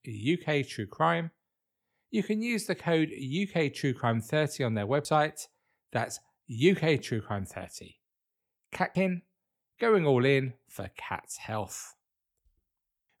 UK True Crime. You can use the code UK 30 on their website. That's UK 30. Catkin, going all in for cat's health.